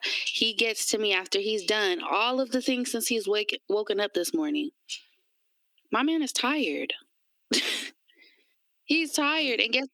he gets to me after he's done all of the things since he's wake, woken up this morning my man is tired he's tired and guess